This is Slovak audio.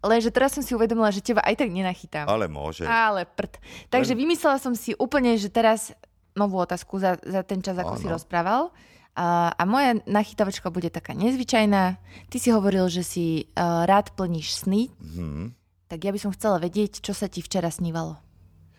Aleže teraz som si uvedomila, že teba aj tak nenachytám. Ale môže. Ale prd. Takže ten... vymyslela som si úplne, že teraz novú otázku za, za ten čas ako ano. si rozprával. A, a moja nachítavačka bude taká nezvyčajná. Ty si hovoril, že si uh, rád plníš sny. Mm-hmm. Tak ja by som chcela vedieť, čo sa ti včera snívalo.